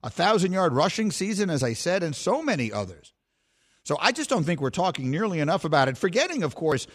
A thousand-yard rushing season, as I said, and so many others. So I just don't think we're talking nearly enough about it. Forgetting, of course,